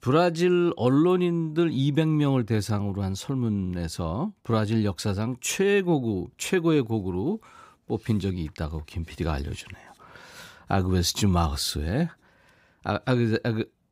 브라질 언론인들 200명을 대상으로 한 설문에서 브라질 역사상 최고구, 최고의 최고 곡으로 뽑힌 적이 있다고 김PD가 알려주네요. 아그베스 주 마우스의 아 아그, 아그, 아그.